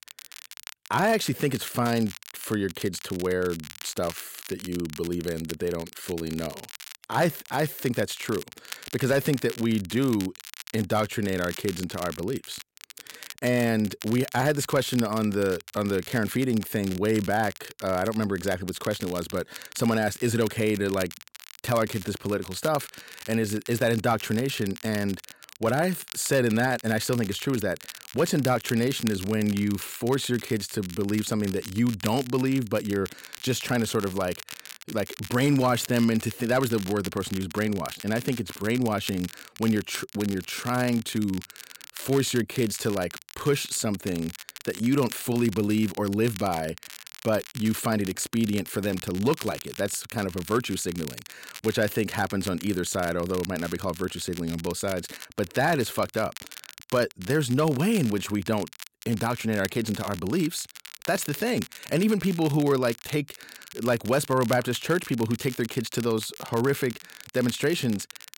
i actually think it's fine for your kids to wear stuff that you believe in that they don't fully know I th- I think that's true, because I think that we do indoctrinate our kids into our beliefs, and we I had this question on the on the Karen feeding thing way back. Uh, I don't remember exactly what question it was, but someone asked, "Is it okay to like tell our kids this political stuff?" And is it, is that indoctrination? And what i have said in that and i still think it's true is that what's indoctrination is when you force your kids to believe something that you don't believe but you're just trying to sort of like like brainwash them into th- that was the word the person used brainwash and i think it's brainwashing when you're tr- when you're trying to force your kids to like push something that you don't fully believe or live by but you find it expedient for them to look like it. That's kind of a virtue signaling, which I think happens on either side, although it might not be called virtue signaling on both sides. But that is fucked up. But there's no way in which we don't indoctrinate our kids into our beliefs. That's the thing. And even people who were like, take, like Westboro Baptist Church people who take their kids to those horrific demonstrations